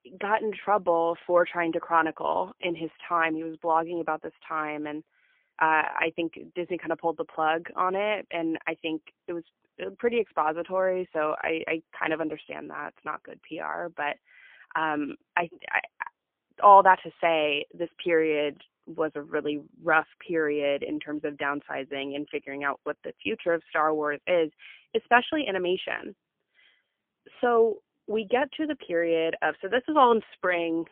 got in trouble for trying to chronicle in his time. He was blogging about this time. And uh, I think Disney kind of pulled the plug on it. And I think it was pretty expository. So I, I kind of understand that it's not good PR. But um, I, I all that to say, this period. Was a really rough period in terms of downsizing and figuring out what the future of Star Wars is, especially animation. So we get to the period of, so this was all in spring